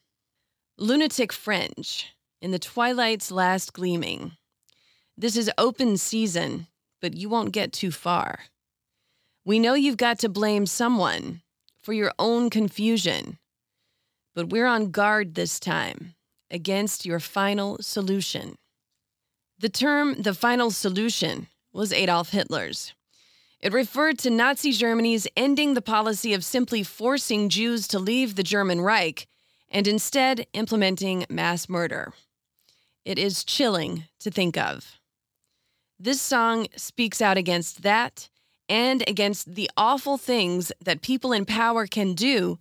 Lunatic fringe in the twilight's last gleaming. This is open season, but you won't get too far. We know you've got to blame someone for your own confusion. But we're on guard this time. Against your final solution. The term the final solution was Adolf Hitler's. It referred to Nazi Germany's ending the policy of simply forcing Jews to leave the German Reich and instead implementing mass murder. It is chilling to think of. This song speaks out against that and against the awful things that people in power can do